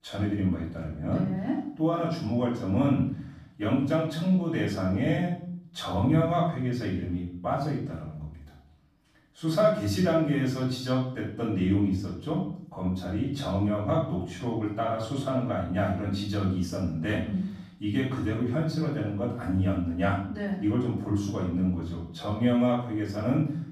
전해드린 바에 따르면 네. 또 하나 주목할 점은 영장 청구 대상에. 정영학 회계사 이름이 빠져있다라는 겁니다. 수사 개시 단계에서 지적됐던 내용이 있었죠. 검찰이 정영학 녹취록을 따라 수사하는 거 아니냐, 이런 지적이 있었는데, 음. 이게 그대로 현실화되는 것 아니었느냐, 네. 이걸 좀볼 수가 있는 거죠. 정영학 회계사는